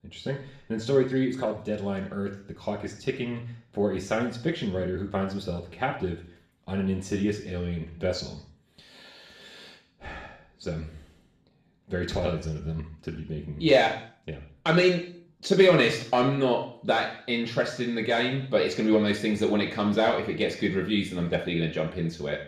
Interesting. And then story three is called Deadline Earth. The clock is ticking for a science fiction writer who finds himself captive on an insidious alien vessel. So, very Twilight Zone of them to be making. Yeah. Yeah. I mean, to be honest, I'm not that interested in the game, but it's going to be one of those things that when it comes out, if it gets good reviews, then I'm definitely going to jump into it.